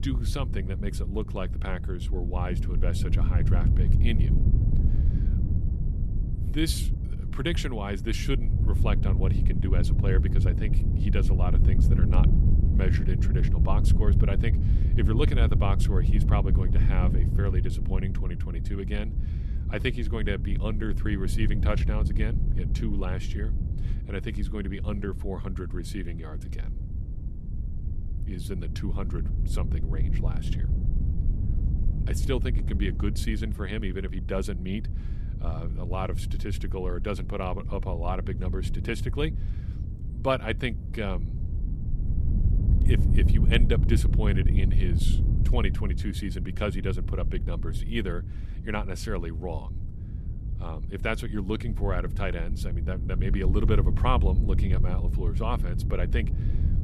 do something that makes it look like the Packers were wise to invest such a high draft pick in you this prediction wise this shouldn't reflect on what he can do as a player because i think he does a lot of things that are not measured in traditional box scores but i think if you're looking at the box score he's probably going to have a fairly disappointing 2022 again i think he's going to be under 3 receiving touchdowns again he had 2 last year and i think he's going to be under 400 receiving yards again he was in the 200 something range last year i still think it can be a good season for him even if he doesn't meet uh, a lot of statistical or doesn't put up a lot of big numbers statistically. But I think um, if if you end up disappointed in his 2022 season because he doesn't put up big numbers either, you're not necessarily wrong. Um, if that's what you're looking for out of tight ends, I mean, that, that may be a little bit of a problem looking at Matt LaFleur's offense. But I think